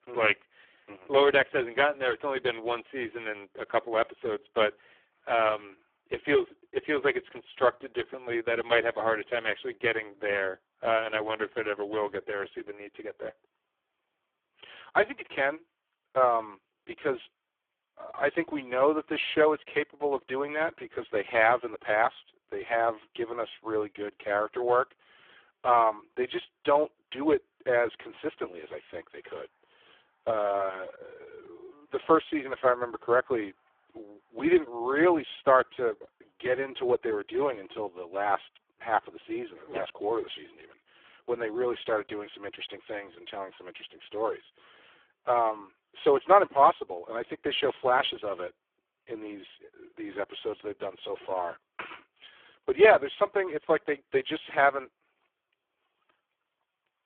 Mm-hmm. Like mm-hmm. Lower Decks hasn't gotten there. It's only been one season and a couple episodes, but um, it, feels, it feels like it's constructed differently that it might have a harder time actually getting there. Uh, and I wonder if it ever will get there or see the need to get there. I think it can um, because. I think we know that this show is capable of doing that because they have in the past. They have given us really good character work. Um, they just don't do it as consistently as I think they could. Uh, the first season, if I remember correctly, we didn't really start to get into what they were doing until the last half of the season, or the yeah. last quarter of the season, even, when they really started doing some interesting things and telling some interesting stories. Um so it's not impossible and I think they show flashes of it in these these episodes they've done so far. but yeah, there's something it's like they they just haven't